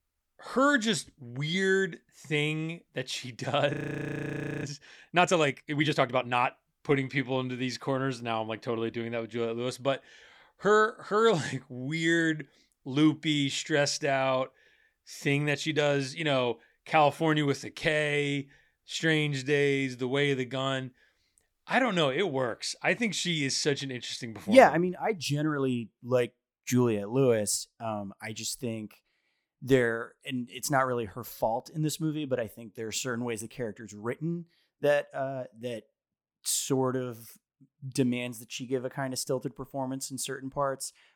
her just weird thing that she does not to like, we just talked about not, putting people into these corners now i'm like totally doing that with juliet lewis but her her like weird loopy stressed out thing that she does you know california with the k strange days the way of the gun i don't know it works i think she is such an interesting performer yeah i mean i generally like juliet lewis um, i just think there and it's not really her fault in this movie but i think there are certain ways the characters written that uh that sort of demands that she give a kind of stilted performance in certain parts.